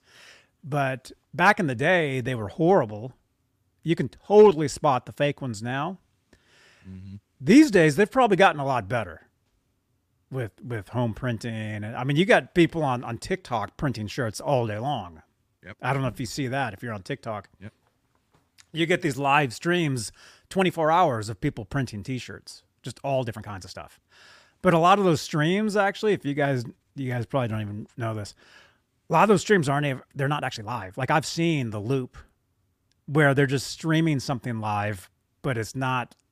But back in the day they were horrible. You can totally spot the fake ones now. Mm-hmm. These days they've probably gotten a lot better with with home printing i mean you got people on, on tiktok printing shirts all day long yep. i don't know if you see that if you're on tiktok yep. you get these live streams 24 hours of people printing t-shirts just all different kinds of stuff but a lot of those streams actually if you guys you guys probably don't even know this a lot of those streams aren't ever, they're not actually live like i've seen the loop where they're just streaming something live but it's not